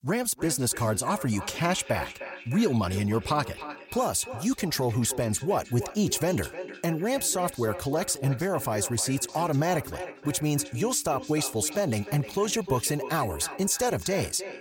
ramp's business cards offer you cash back real money in your pocket plus you control who spends what with each vendor and RAMP software collects and verifies receipts automatically, which means you'll stop wasteful spending and close your books in hours instead of days.